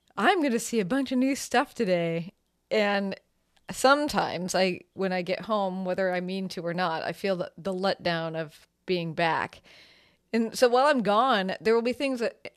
I'm going to see a bunch of new stuff today and Sometimes I when I get home whether I mean to or not I feel the, the letdown of being back. And so while I'm gone there will be things